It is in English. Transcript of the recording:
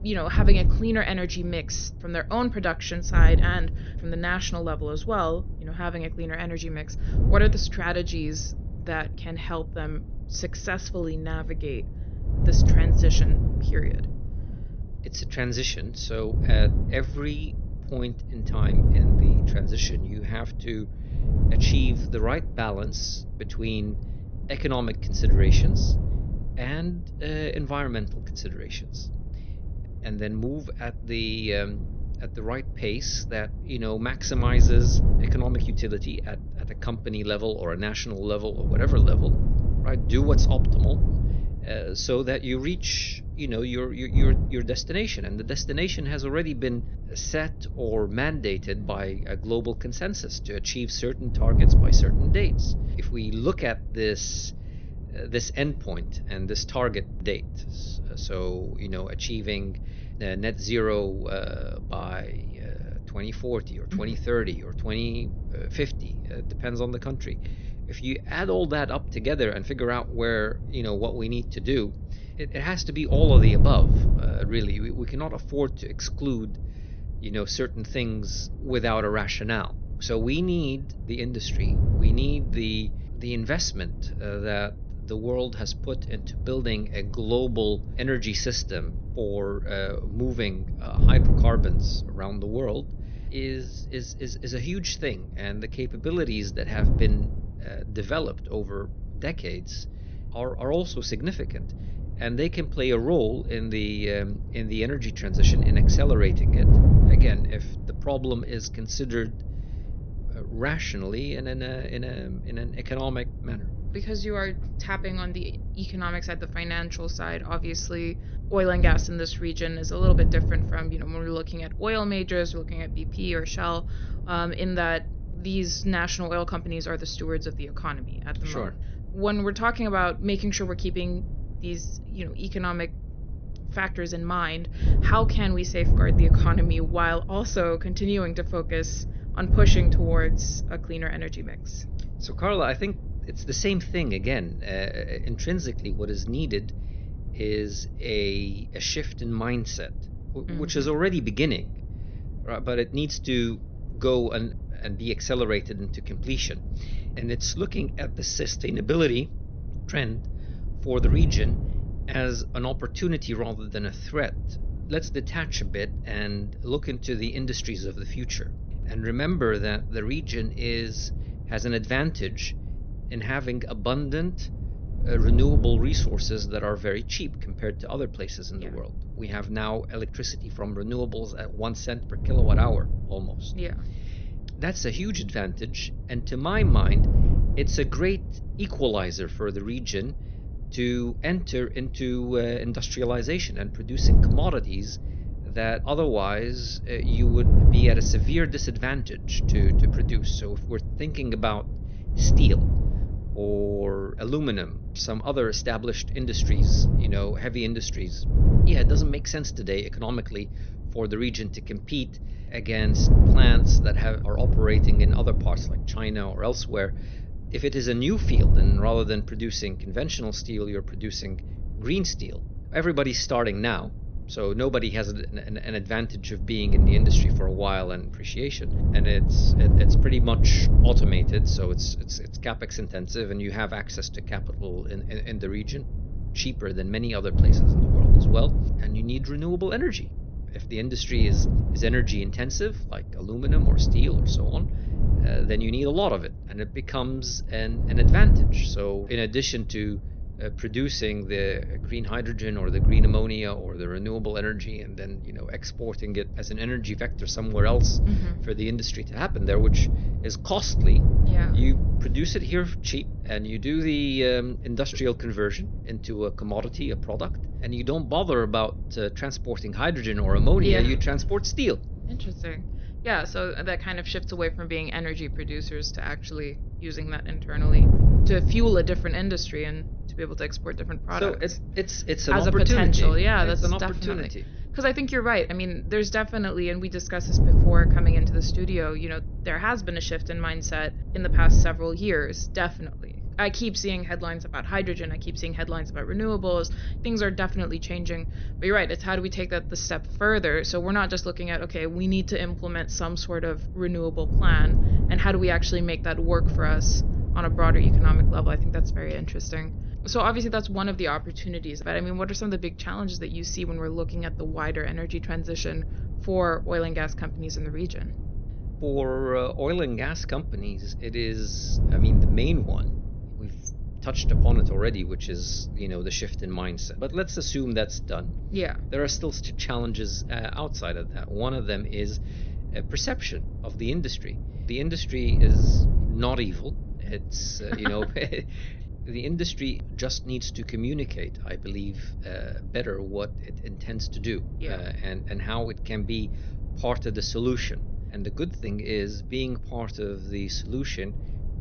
You know, having a cleaner energy mix from their own production side and from the national level as well, you know, having a cleaner energy mix. What are the strategies that can help them successfully navigate this transition period? It's a transition. So at every point in time in the transition, you have to achieve the right balance between economic considerations and uh, environmental considerations. And then move at the um, at the right pace that you know maximizes economic utility at at a company level or a national level or whatever level, right? Do what's optimal, uh, so that you reach you know, your your your destination, and the destination has already been set or mandated by a global consensus to achieve certain targets by certain dates. If we look at this. This endpoint and this target date, so you know, achieving net zero uh, by uh, twenty forty or twenty thirty or twenty fifty uh, depends on the country. If you add all that up together and figure out where you know what we need to do, it, it has to be all of the above. Uh, really, we, we cannot afford to exclude, you know, certain things without a rationale. So we need the industry, we need the the investment uh, that. The world has put into building a global energy system for uh, moving uh, hydrocarbons around the world is, is, is, is a huge thing. And the capabilities that have been uh, developed over decades are, are also significant. And they can play a role in the, um, in the energy transition, in accelerating it, again, if the problem is considered uh, rationally and in, a, in, a, in an economic mm-hmm. manner. Because you are tapping on the economics side, the financial side, obviously, oil and gas in this region is a little bit different from you know when we're looking at oil majors, we're looking at BP or Shell, um, in that these national oil companies are the stewards of the economy at the sure. moment. When we're talking about making sure we're keeping these you know, economic factors in mind, how can we safeguard the economy while also continuing to focus on pushing towards a cleaner energy mix? So Carla, I think it's the same thing again. Uh, intrinsically what is needed is a a shift in mindset w- mm-hmm. which is already beginning, right? but it needs to go and and be accelerated into completion. And it's looking at the sustainability trend for the region as an opportunity rather than a threat. Let's detach a bit and look into the industries of the future. And remember that the region is has an advantage in having abundant uh, renewable resources that are very cheap compared to other places in yeah. the world we have now electricity from renewables at 1 cent per kilowatt hour almost yeah that's a huge advantage and to my mind it's a great equalizer for the region to enter into uh, industrialization and producing commodities that otherwise you would be at a severe disadvantage to, to produce so if we're thinking about steel or aluminum some other established industries you know heavy industries yeah it doesn't make sense today economically for the region to compete against plants that have, are operating in other parts like china or elsewhere if it is a new field and rather than producing conventional steel you're producing green steel everybody's starting now so nobody has an, an, an advantage of being in the industry for a while and appreciation, and it's it, it's pretty much automated. So it's it's it's capex intensive, and you have access to capital in, in, in the region cheaper than many other places yeah. in the world as well. And you need renewable energy. If the industry is is energy intensive, like aluminum or steel or so on, uh, then you need a lot of it, and it becomes an, an advantage. So in addition to uh, producing the green hydrogen or the green ammonia or the renewable energy and then you know exporting it as an energy vector somewhere else mm-hmm. for the industry to happen there which is costly yeah. you produce it here cheap and you do the um, industrial conversion into a commodity a product and you don't bother about uh, transporting hydrogen or ammonia yeah. you transport steel interesting yeah so that kind of shifts away from being energy producers to actually using that internally to fuel a different industry and to be able to export different products. So it's it's it's an as opportunity. a potential. Yeah. That's it's an opportunity. Definitely. Cause I think you're right. I mean, there's definitely, and we discussed this before coming into the studio, you know, there has been a shift in mindset in the past several years. Definitely. I keep seeing headlines about hydrogen. I keep seeing headlines about renewables. Things are definitely changing. But you're right, it's how do we take that the step further? So we're not just looking at, okay, we need to implement some sort of renewable plan. And how do we actually make that work for us? on a broader economic level. I think that's very interesting. So obviously that's one of the opportunities, but I mean, what are some of the big challenges that you see when we're looking at the wider energy transition for oil and gas companies in the region? For uh, oil and gas companies, it is, I mean, the main one, we've touched upon it already, which is, you know, the shift in mindset, but let's assume that's done. Yeah. There are still st- challenges uh, outside of that. One of them is a perception of the industry. The industry is not evil it's uh, you know the industry just needs to communicate i believe uh, better what it intends to do yeah. uh, and, and how it can be part of the solution and the good thing is being part of the solution